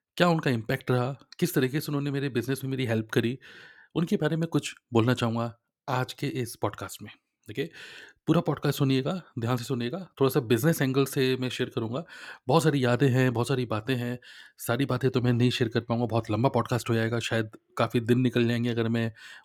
क्या उनका इम्पैक्ट रहा किस तरीके से उन्होंने मेरे बिज़नेस में मेरी हेल्प करी उनके बारे में कुछ बोलना चाहूँगा आज के इस पॉडकास्ट में ठीक है पूरा पॉडकास्ट सुनिएगा ध्यान से सुनिएगा थोड़ा सा बिज़नेस एंगल से मैं शेयर करूँगा बहुत सारी यादें हैं बहुत सारी बातें हैं सारी बातें तो मैं नहीं शेयर कर पाऊँगा बहुत लंबा पॉडकास्ट हो जाएगा शायद काफ़ी दिन निकल जाएंगे अगर मैं